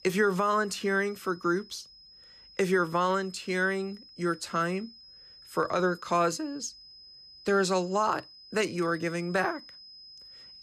If you're volunteering for groups, if you're volunteering your time for other causes, there is a lot that you are giving back.